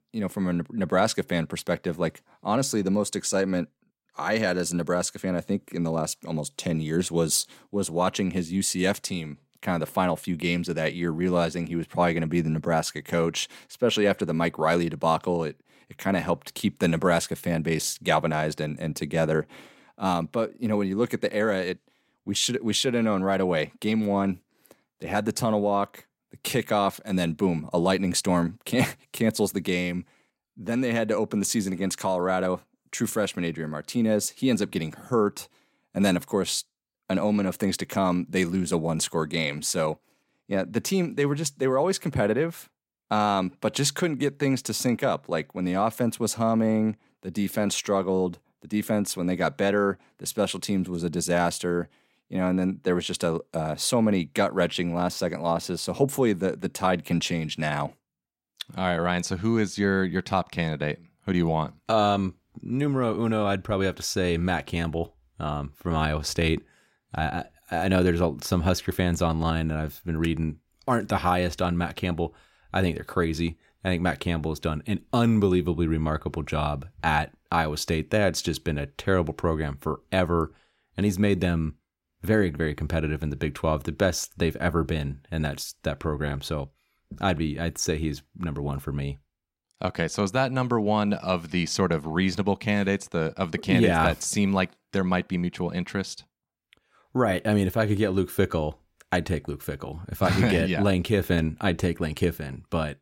You know, from a Nebraska fan perspective, like honestly, the most excitement. I had as a Nebraska fan. I think in the last almost ten years was, was watching his UCF team, kind of the final few games of that year, realizing he was probably going to be the Nebraska coach. Especially after the Mike Riley debacle, it it kind of helped keep the Nebraska fan base galvanized and, and together. Um, but you know when you look at the era, it we should we should have known right away. Game one, they had the tunnel walk, the kickoff, and then boom, a lightning storm can- cancels the game. Then they had to open the season against Colorado true freshman Adrian Martinez, he ends up getting hurt and then of course an omen of things to come, they lose a one-score game. So, yeah, the team they were just they were always competitive um but just couldn't get things to sync up. Like when the offense was humming, the defense struggled, the defense when they got better, the special teams was a disaster, you know, and then there was just a uh, so many gut-wrenching last-second losses. So hopefully the the tide can change now. All right, Ryan, so who is your your top candidate? Who do you want? Um Numero uno, I'd probably have to say Matt Campbell um, from Iowa State. I, I, I know there's all, some Husker fans online that I've been reading aren't the highest on Matt Campbell. I think they're crazy. I think Matt Campbell has done an unbelievably remarkable job at Iowa State. That's just been a terrible program forever. And he's made them very, very competitive in the Big 12, the best they've ever been in that, that program. So I'd be, I'd say he's number one for me. Okay, so is that number one of the sort of reasonable candidates, the of the candidates yeah. that seem like there might be mutual interest? Right. I mean, if I could get Luke Fickle, I'd take Luke Fickle. If I could get yeah. Lane Kiffin, I'd take Lane Kiffin. But